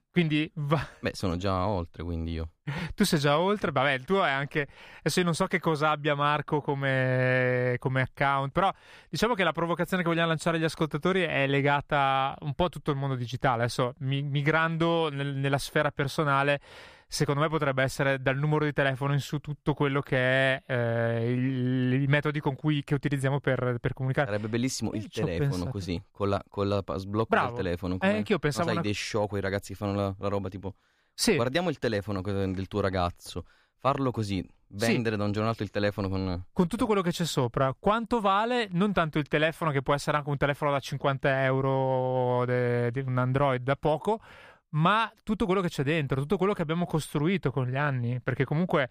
quindi va... beh sono già oltre quindi io tu sei già oltre vabbè il tuo è anche adesso io non so che cosa abbia Marco come, come account però diciamo che la provocazione che vogliamo lanciare agli ascoltatori è legata un po' a tutto il mondo digitale adesso migrando nel... nella sfera personale secondo me potrebbe essere dal numero di telefono in su tutto quello che è eh, il... i metodi con cui che utilizziamo per... per comunicare sarebbe bellissimo e il telefono così con la con la... sblocca del telefono bravo come... eh, anche io pensavo no, i dei una... show quei ragazzi che fanno la la, la roba tipo, sì. guardiamo il telefono del tuo ragazzo. Farlo così, vendere sì. da un giorno all'altro il telefono con... con tutto quello che c'è sopra. Quanto vale? Non tanto il telefono che può essere anche un telefono da 50 euro, de, de un Android da poco, ma tutto quello che c'è dentro, tutto quello che abbiamo costruito con gli anni, perché comunque